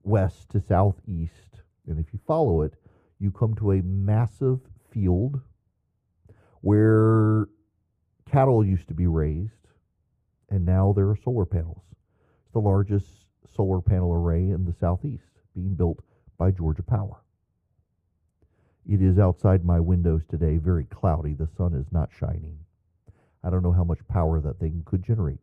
West to southeast, and if you follow it, you come to a massive field where cattle used to be raised, and now there are solar panels. It's the largest solar panel array in the southeast being built by Georgia Power. It is outside my windows today, very cloudy. The sun is not shining. I don't know how much power that thing could